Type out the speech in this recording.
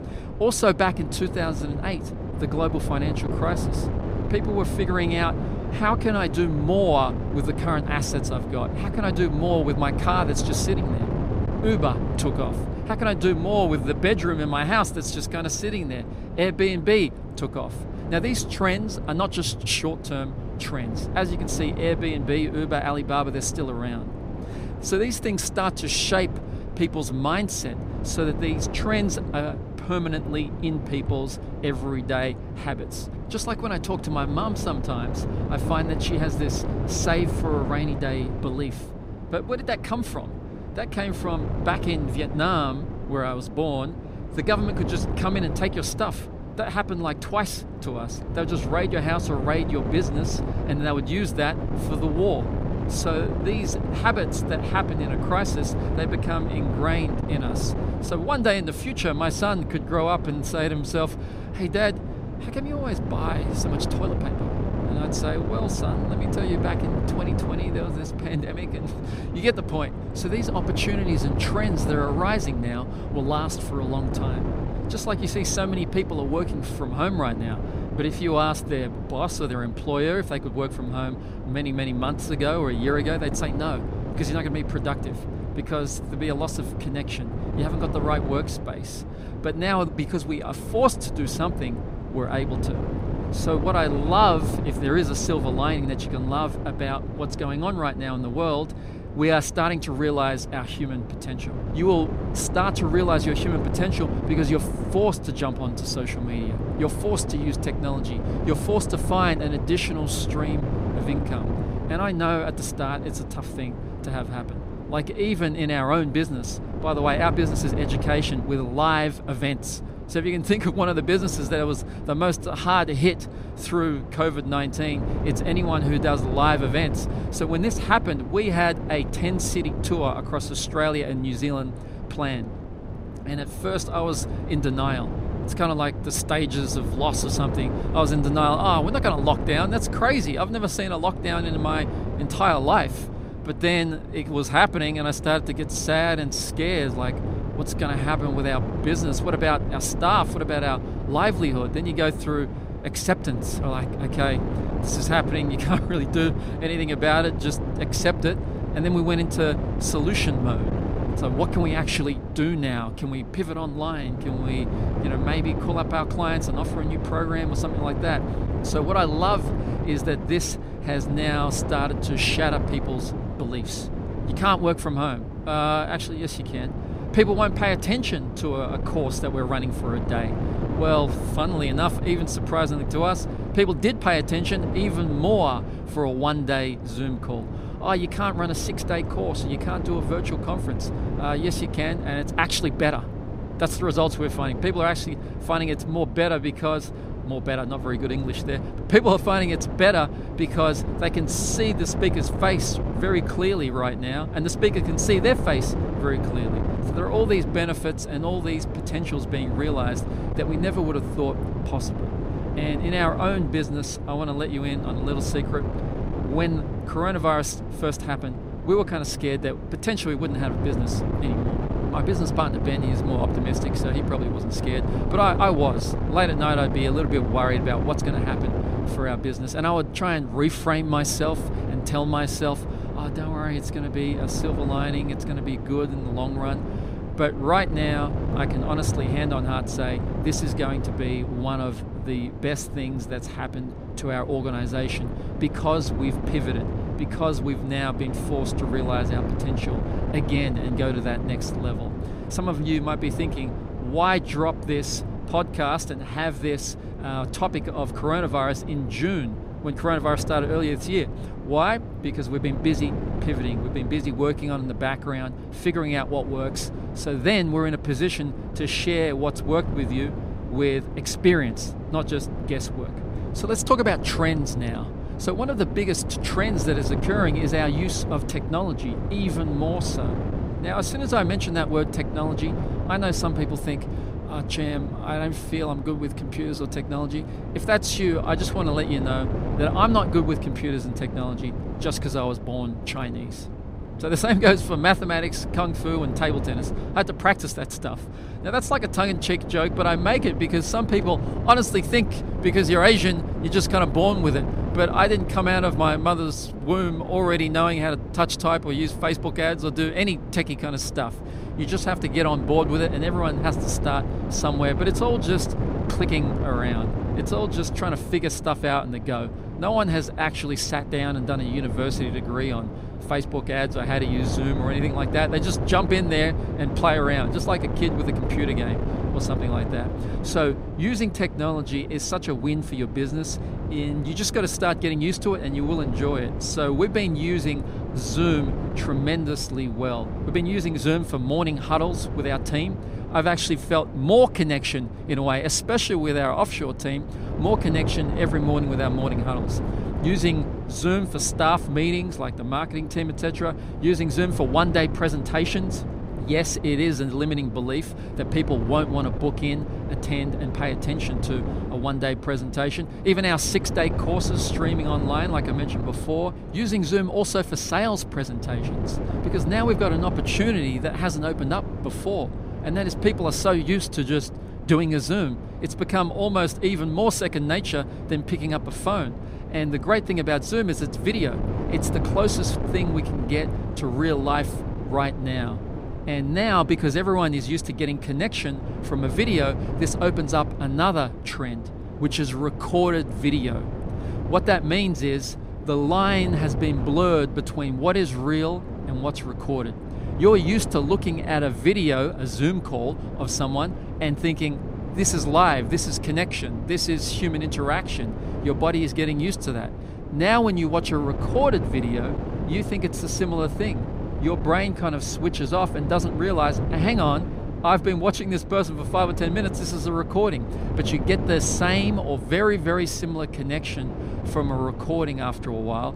Also, back in 2008, the global financial crisis, people were figuring out how can I do more with the current assets I've got? How can I do more with my car that's just sitting there? Uber took off. How can I do more with the bedroom in my house that's just kind of sitting there? Airbnb took off. Now these trends are not just short term trends. As you can see, Airbnb, Uber, Alibaba, they're still around. So these things start to shape people's mindset so that these trends are permanently in people's everyday habits. Just like when I talk to my mom sometimes, I find that she has this save for a rainy day belief. But where did that come from? that came from back in vietnam where i was born the government could just come in and take your stuff that happened like twice to us they would just raid your house or raid your business and they would use that for the war so these habits that happen in a crisis they become ingrained in us so one day in the future my son could grow up and say to himself hey dad how come you always buy so much toilet paper and I'd say, well, son, let me tell you, back in 2020, there was this pandemic, and you get the point. So, these opportunities and trends that are arising now will last for a long time. Just like you see, so many people are working from home right now. But if you ask their boss or their employer if they could work from home many, many months ago or a year ago, they'd say no, because you're not going to be productive, because there'd be a loss of connection. You haven't got the right workspace. But now, because we are forced to do something, we're able to. So, what I love, if there is a silver lining that you can love about what's going on right now in the world, we are starting to realize our human potential. You will start to realize your human potential because you're forced to jump onto social media. You're forced to use technology. You're forced to find an additional stream of income. And I know at the start, it's a tough thing to have happen. Like, even in our own business, by the way, our business is education with live events. So if you can think of one of the businesses that was the most hard hit through COVID-19, it's anyone who does live events. So when this happened, we had a 10-city tour across Australia and New Zealand plan. And at first, I was in denial. It's kind of like the stages of loss or something. I was in denial. Oh, we're not going to lock down. That's crazy. I've never seen a lockdown in my entire life. But then it was happening, and I started to get sad and scared like, what's going to happen with our business what about our staff what about our livelihood then you go through acceptance We're like okay this is happening you can't really do anything about it just accept it and then we went into solution mode so what can we actually do now can we pivot online can we you know maybe call up our clients and offer a new program or something like that so what i love is that this has now started to shatter people's beliefs you can't work from home uh, actually yes you can people won't pay attention to a course that we're running for a day well funnily enough even surprisingly to us people did pay attention even more for a one day zoom call oh you can't run a six day course or you can't do a virtual conference uh, yes you can and it's actually better that's the results we're finding people are actually finding it's more better because more better not very good English there, but people are finding it's better because they can see the speaker's face very clearly right now, and the speaker can see their face very clearly. So there are all these benefits and all these potentials being realized that we never would have thought possible. And in our own business, I want to let you in on a little secret. When coronavirus first happened, we were kind of scared that potentially we wouldn't have a business anymore. My business partner Ben, he's more optimistic, so he probably wasn't scared. But I, I was late at night, I'd be a little bit worried about what's going to happen for our business. And I would try and reframe myself and tell myself, oh, don't worry, it's going to be a silver lining, it's going to be good in the long run. But right now, I can honestly hand on heart say this is going to be one of the best things that's happened to our organization because we've pivoted, because we've now been forced to realize our potential again and go to that next level. Some of you might be thinking, why drop this podcast and have this uh, topic of coronavirus in June when coronavirus started earlier this year? Why? Because we've been busy. Pivoting. We've been busy working on in the background, figuring out what works. So then we're in a position to share what's worked with you with experience, not just guesswork. So let's talk about trends now. So, one of the biggest trends that is occurring is our use of technology, even more so. Now, as soon as I mention that word technology, I know some people think, uh, Cham, I don't feel I'm good with computers or technology. If that's you, I just want to let you know that I'm not good with computers and technology just because I was born Chinese. So, the same goes for mathematics, kung fu, and table tennis. I had to practice that stuff. Now, that's like a tongue in cheek joke, but I make it because some people honestly think because you're Asian, you're just kind of born with it. But I didn't come out of my mother's womb already knowing how to touch type or use Facebook ads or do any techie kind of stuff. You just have to get on board with it, and everyone has to start somewhere. But it's all just clicking around, it's all just trying to figure stuff out in the go. No one has actually sat down and done a university degree on Facebook ads or how to use Zoom or anything like that. They just jump in there and play around, just like a kid with a computer game or something like that. So, using technology is such a win for your business, and you just got to start getting used to it and you will enjoy it. So, we've been using Zoom tremendously well. We've been using Zoom for morning huddles with our team. I've actually felt more connection in a way, especially with our offshore team, more connection every morning with our morning huddles. Using Zoom for staff meetings like the marketing team, etc. Using Zoom for one day presentations. Yes, it is a limiting belief that people won't want to book in, attend, and pay attention to a one day presentation. Even our six day courses streaming online, like I mentioned before. Using Zoom also for sales presentations because now we've got an opportunity that hasn't opened up before, and that is people are so used to just. Doing a Zoom. It's become almost even more second nature than picking up a phone. And the great thing about Zoom is it's video. It's the closest thing we can get to real life right now. And now, because everyone is used to getting connection from a video, this opens up another trend, which is recorded video. What that means is the line has been blurred between what is real. And what's recorded. You're used to looking at a video, a Zoom call of someone, and thinking, this is live, this is connection, this is human interaction. Your body is getting used to that. Now, when you watch a recorded video, you think it's a similar thing. Your brain kind of switches off and doesn't realize, hang on. I've been watching this person for five or 10 minutes. This is a recording. But you get the same or very, very similar connection from a recording after a while